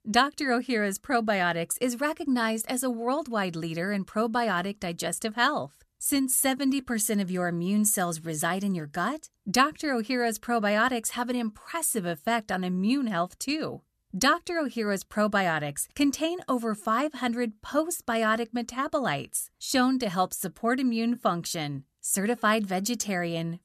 Dr. O'Hara's Probiotics is recognized as a worldwide leader in probiotic digestive health. Since 70% of your immune cells reside in your gut, Dr. Ohiro's probiotics have an impressive effect on immune health, too. Dr. Ohiro's probiotics contain over 500 postbiotic metabolites, shown to help support immune function. Certified vegetarian,